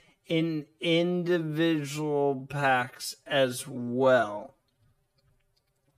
in individual packs as well.